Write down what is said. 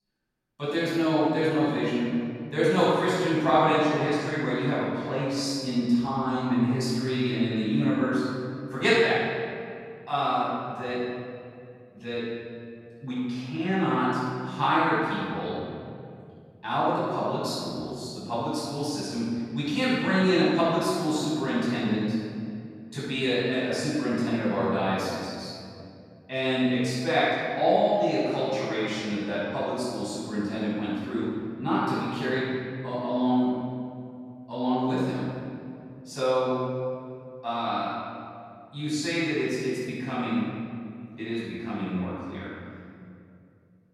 but there's no there's no vision. There's no Christian providential history where you have a place in time and history and in the universe. Forget that. Uh, that. That we cannot hire people out of the public schools, the public school system. We can't bring in a public school superintendent to be a, a superintendent of our dioceses and expect all the acculturation that that public school superintendent went through. Not to be carried along, along with him. So, uh, you say that it's it's becoming, it is becoming more clear. We